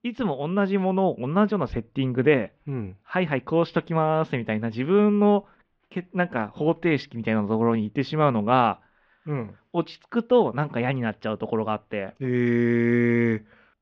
いつも同じものを同じようなセッティングで「うん、はいはいこうしときます」みたいな自分のけなんか方程式みたいなところに行ってしまうのが、うん、落ち着くとなんか嫌になっちゃうところがあっ